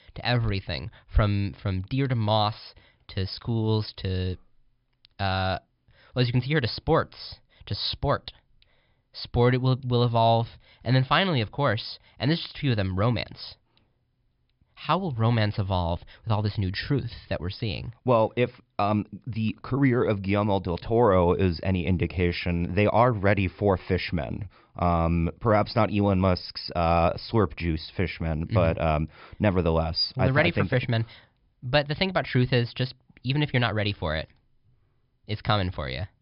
to everything from from deer to moss to schools to, uh, well, as you can see here, to sports to sport. Sport it will, will evolve. And then finally, of course, and there's just a few of them, romance. How will romance evolve with all this new truth that we're seeing? Well, if um, the career of Guillermo del Toro is any indication, they are ready for fishmen. Um, perhaps not Elon Musk's uh, slurp juice fishmen, mm-hmm. but um, nevertheless. Well, I th- they're ready I think- for fishmen. But the thing about truth is just even if you're not ready for it, it's coming for you.